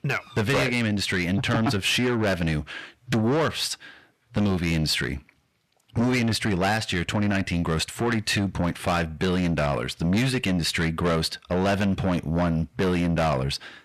No The video probably. game industry, in terms of sheer revenue, dwarfs the movie industry. Movie industry last year, 2019 grossed 42.5 billion dollars. The music industry grossed 11.1 billion dollars.